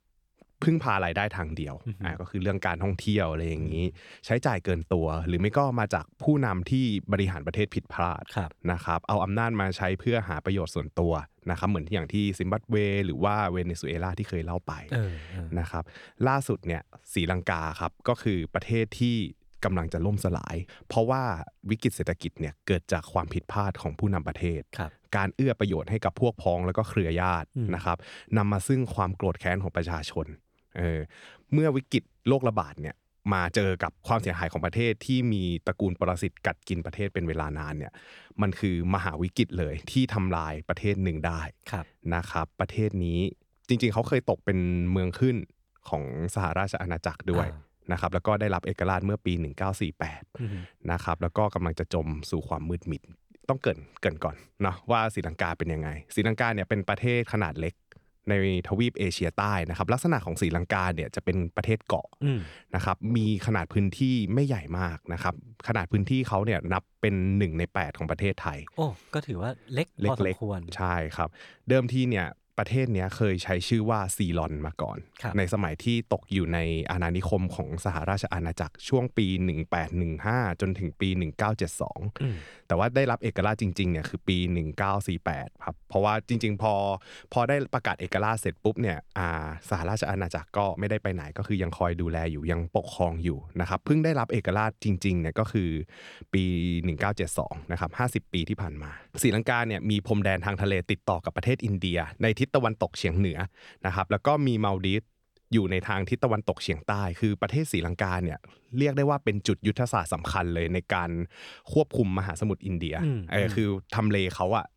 พึ่งพารายได้ทางเดียวก็คือเรื่องการท่องเที่ยวอะไรอย่างนี้ใช้จ่ายเกินตัวหรือไม่ก็มาจากผู้นําที่บริหารประเทศผิดพลาดนะครับเอาอํานาจมาใช้เพื่อหาประโยชน์ส่วนตัวนะครับเหมือนที่อย่างที่ซิมบัตเวหรือว่าเวเนซุเอลาที่เคยเล่าไปนะครับล่าสุดเนี่ยสีลังกาครับก็คือประเทศที่กำลังจะล่มสลายเพราะว่าวิกฤตเศรษฐกิจเนี่ยเกิดจากความผิดพลาดของผู้นําประเทศการเอื้อประโยชน์ให้กับพวกพ้องแล้วก็เครือญาตินะครับนามาซึ่งความโกรธแค้นของประชาชนเมื่อวิกฤตโรคระบาดเนี่ยมาเจอกับความเสียหายของประเทศที่มีตระกูลปรสิตกัดกินประเทศเป็นเวลานานเนี่ยมันคือมหาวิกฤตเลยที่ทําลายประเทศหนึ่งได้นะครับประเทศนี้จริงๆเขาเคยตกเป็นเมืองขึ้นของสหราชอาณาจักรด้วยนะครับแล้วก็ได้รับเอกราชเมื่อปี1948แนะครับแล้วก็กําลังจะจมสู่ความมืดมิดต้องเกินเกินก่อนนะว่าศรีลังกาเป็นยังไงศรีลังกาเนี่ยเป็นประเทศขนาดเล็กในทวีปเอเชียใต้นะครับลักษณะของสีลังกาเนี่ยจะเป็นประเทศเกาะนะครับมีขนาดพื้นที่ไม่ใหญ่มากนะครับขนาดพื้นที่เขาเนี่ยนับเป็น1ใน8ของประเทศไทยโอ้ก็ถือว่าเล็ก,ลกพอ็สมควรใช่ครับเดิมที่เนี่ยประเทศนี้เคยใช้ชื่อว่าซีลอนมาก่อนในสมัยที่ตกอยู่ในอาณานิคมของสหราชอาณาจักรช่วงปี1815จนถึงปี1972แต่ว่าได้รับเอกราชจริงๆเนี่ยคือปี1948ครับเพราะว่าจริงๆพอพอได้ประกาศเอกราชเสร็จปุ๊บเนี่ยอาสหราชอาณาจักรก็ไม่ได้ไปไหนก็คือยังคอยดูแลอยู่ยังปกครองอยู่นะครับเพิ่งได้รับเอกราชจริงๆเนี่ยก็คือปี1972นะครับ50ปีที่ผ่านมาศรีลังกาเนี่ยมีพรมแดนทางทะเลติดต่อกับประเทศอินเดียในท bom- ิศตะวันตกเฉียงเหนือนะครับแล้วก็มีมาลดิฟอยู่ในทางทิศตะวันตกเฉียงใต้คือประเทศรีลังกาเนี่ยเรียกได้ว่าเป็นจุดยุทธศาสตรสสำคัญเลยในการควบคุมมหาสมุทรอินเดียคือทำเลเขาอ่ะ